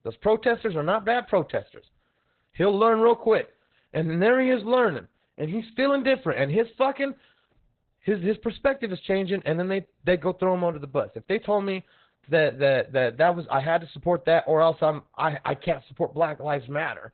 Those protesters are not bad protesters. He'll learn real quick. And then there he is learning, and he's feeling different, and his fucking his his perspective is changing, and then they they go throw him under the bus. If they told me that that that, that was I had to support that, or else I'm, I I can't support Black Lives Matter.